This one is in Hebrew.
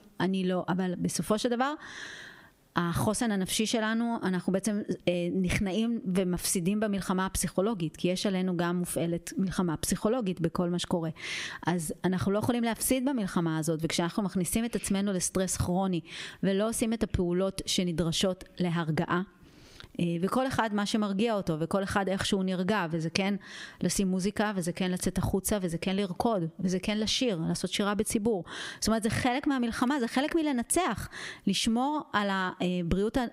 אני לא, אבל בסופו של דבר... החוסן הנפשי שלנו, אנחנו בעצם נכנעים ומפסידים במלחמה הפסיכולוגית, כי יש עלינו גם מופעלת מלחמה פסיכולוגית בכל מה שקורה. אז אנחנו לא יכולים להפסיד במלחמה הזאת, וכשאנחנו מכניסים את עצמנו לסטרס כרוני ולא עושים את הפעולות שנדרשות להרגעה... וכל אחד מה שמרגיע אותו, וכל אחד איך שהוא נרגע, וזה כן לשים מוזיקה, וזה כן לצאת החוצה, וזה כן לרקוד, וזה כן לשיר, לעשות שירה בציבור. זאת אומרת, זה חלק מהמלחמה, זה חלק מלנצח. לשמור על הבריאות